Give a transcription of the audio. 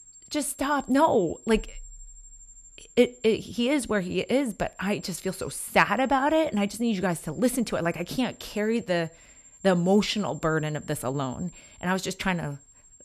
just stop. No. Like it, it, he is where he is, but I just feel so sad about it, and I just need you guys to listen to it. Like I can't carry the the emotional burden of this alone, and I was just trying to,